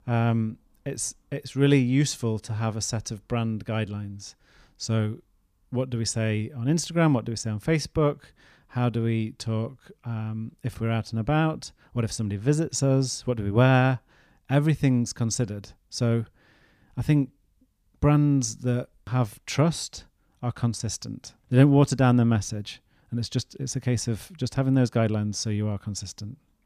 it's it's really useful to have a set of brand guidelines. So, what do we say on Instagram? What do we say on Facebook? How do we talk um, if we're out and about? What if somebody visits us? What do we wear? Everything's considered. So, I think brands that have trust are consistent. They don't water down their message, and it's just it's a case of just having those guidelines so you are consistent